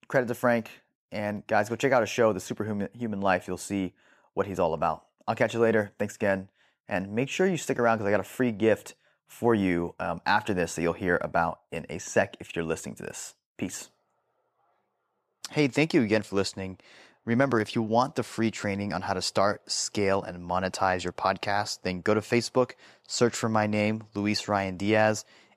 credit to Frank. And guys, go check out his show, The Superhuman Life. You'll see what he's all about. I'll catch you later. Thanks again. And make sure you stick around because I got a free gift for you um, after this that you'll hear about in a sec if you're listening to this. Peace. Hey, thank you again for listening. Remember, if you want the free training on how to start, scale, and monetize your podcast, then go to Facebook, search for my name, Luis Ryan Diaz,